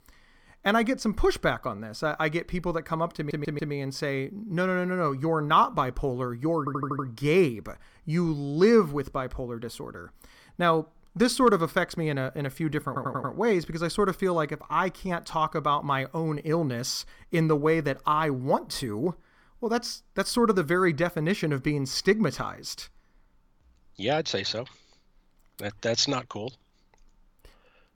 and I get some pushback on this. I get people that come up to me and say, no, no, no, no, no. You're not bipolar. You're Gabe. You live with bipolar disorder. Now this sort of affects me in a, in a few different ways because I sort of feel like if I can't talk about my own illness in the way that I want to, well, that's, that's sort of the very definition of being stigmatized. Yeah, I'd say so. That, that's not cool.